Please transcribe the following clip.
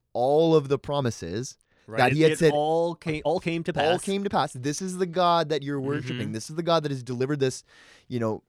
all of the promises right. that He it, had it said, All came, all came to pass. All came to pass. This is the God that you're worshiping. Mm-hmm. This is the God that has delivered this, you know,